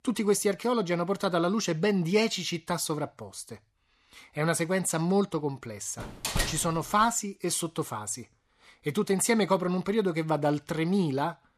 tutti questi archeologi hanno portato alla luce ben dieci città sovrapposte. È una sequenza molto complessa. Ci sono fasi e sottofasi. E tutte insieme coprono un periodo che va dal 3000...